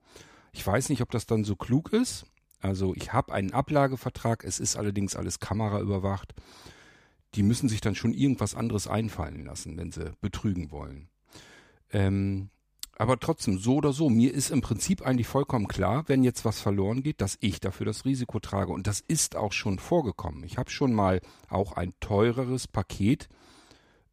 Ich weiß nicht, ob das dann so klug ist. Also, ich habe einen Ablagevertrag, es ist allerdings alles Kamera überwacht. Die müssen sich dann schon irgendwas anderes einfallen lassen, wenn sie betrügen wollen. Ähm aber trotzdem so oder so mir ist im Prinzip eigentlich vollkommen klar, wenn jetzt was verloren geht, dass ich dafür das Risiko trage und das ist auch schon vorgekommen. Ich habe schon mal auch ein teureres Paket